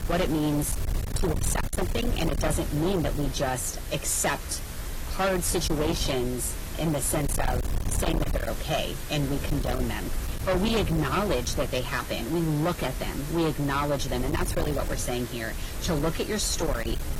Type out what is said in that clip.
what it means to accept something. And it doesn't mean that we just accept hard situations in the sense of saying that they're okay and we condone them, but we acknowledge that they happen. We look at them, we acknowledge them. And that's really what we're saying here to look at your story